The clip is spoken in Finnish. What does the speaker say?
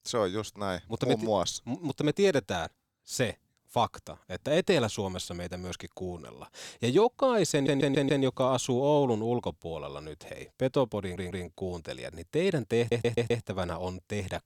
Se on just näin, mutta Muun me, mutta me tiedetään, se fakta, että Etelä-Suomessa meitä myöskin kuunnella. Ja jokaisen, joka asuu Oulun ulkopuolella nyt, hei, Petopodin kuuntelijat, niin teidän tehtävänä on tehdä